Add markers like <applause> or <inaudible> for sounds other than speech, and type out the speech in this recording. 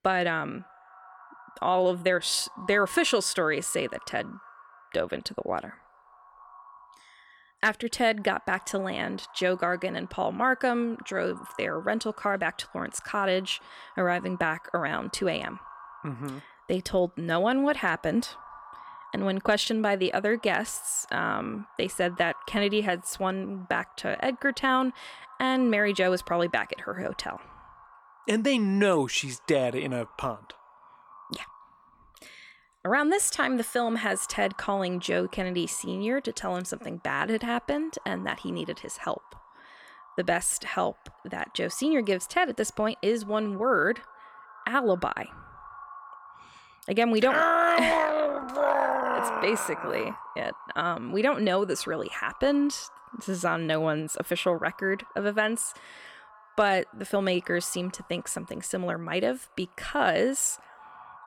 but um, all of their their official stories say that Ted dove into the water. After Ted got back to land, Joe Gargan and Paul Markham drove their rental car back to Lawrence Cottage, arriving back around 2am. Mm-hmm. They told no one what happened. and when questioned by the other guests, um, they said that Kennedy had swung back to Edgartown and Mary Joe was probably back at her hotel. And they know she's dead in a pond. Yeah. Around this time, the film has Ted calling Joe Kennedy senior to tell him something bad had happened and that he needed his help. The best help that Joe Senior gives Ted at this point is one word: alibi. Again, we don't. <laughs> it's basically it. Um, we don't know this really happened. This is on no one's official record of events, but the filmmakers seem to think something similar might have because,